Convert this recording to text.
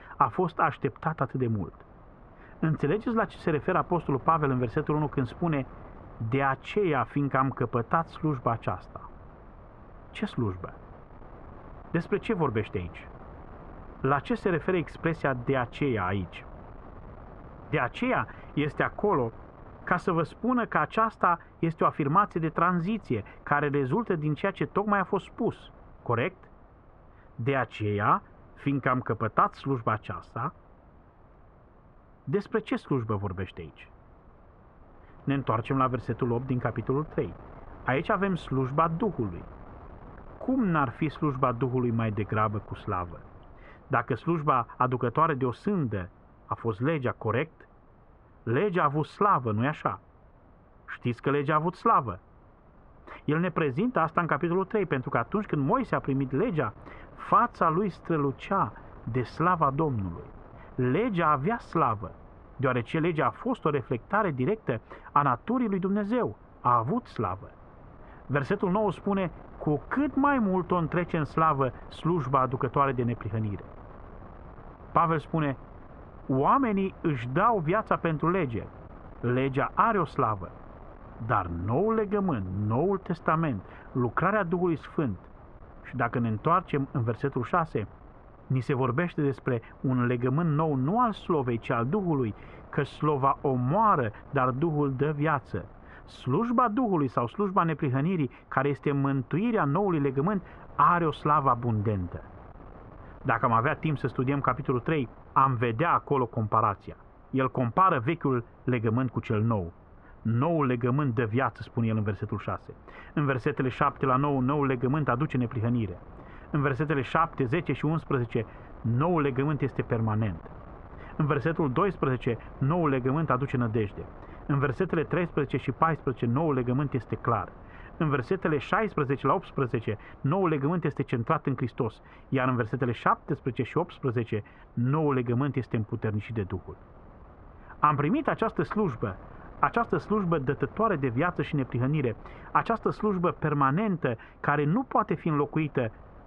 a fost așteptat atât de mult. Înțelegeți la ce se referă Apostolul Pavel în versetul 1 când spune De aceea, fiindcă am căpătat slujba aceasta. Ce slujbă? Despre ce vorbește aici? La ce se referă expresia de aceea aici? De aceea este acolo ca să vă spună că aceasta este o afirmație de tranziție care rezultă din ceea ce tocmai a fost spus, corect? De aceea, fiindcă am căpătat slujba aceasta, despre ce slujbă vorbește aici? Ne întoarcem la versetul 8 din capitolul 3. Aici avem slujba Duhului cum n-ar fi slujba Duhului mai degrabă cu slavă? Dacă slujba aducătoare de o sândă a fost legea corect, legea a avut slavă, nu-i așa? Știți că legea a avut slavă. El ne prezintă asta în capitolul 3, pentru că atunci când Moise a primit legea, fața lui strălucea de slava Domnului. Legea avea slavă, deoarece legea a fost o reflectare directă a naturii lui Dumnezeu, a avut slavă. Versetul 9 spune cu cât mai mult o întrece în slavă slujba aducătoare de neprihănire. Pavel spune, oamenii își dau viața pentru lege, legea are o slavă, dar noul legământ, noul testament, lucrarea Duhului Sfânt, și dacă ne întoarcem în versetul 6, ni se vorbește despre un legământ nou, nu al slovei, ci al Duhului, că slova omoară, dar Duhul dă viață. Slujba Duhului sau slujba neprihănirii, care este mântuirea noului legământ, are o slavă abundentă. Dacă am avea timp să studiem capitolul 3, am vedea acolo comparația. El compară vechiul legământ cu cel nou. Noul legământ de viață, spune el în versetul 6. În versetele 7 la 9, noul legământ aduce neprihănire. În versetele 7, 10 și 11, noul legământ este permanent. În versetul 12, noul legământ aduce nădejde. În versetele 13 și 14, noul legământ este clar. În versetele 16 la 18, noul legământ este centrat în Hristos. Iar în versetele 17 și 18, noul legământ este împuternicit de Duhul. Am primit această slujbă, această slujbă dătătoare de viață și neprihănire, această slujbă permanentă care nu poate fi înlocuită